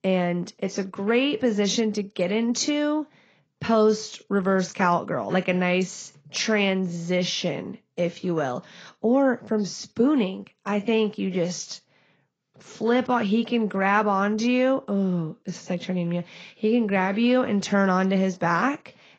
and it's a great position to get into post reverse cowgirl like a nice transition if you will or from spooning i think you just flip on he can grab onto you oh this is like turning me off. he can grab you and turn onto his back